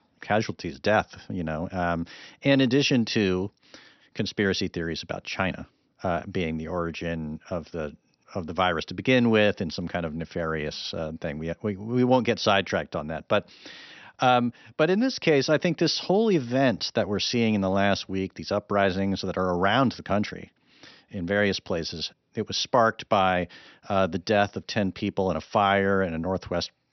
casualties, death. You know, um, in addition to conspiracy theories about China uh, being the origin of the of the virus to begin with, and some kind of nefarious uh, thing. We, we, we won't get sidetracked on that. But um, but in this case, I think this whole event that we're seeing in the last week, these uprisings that are around the country, in various places. It was sparked by uh, the death of 10 people in a fire in a northwest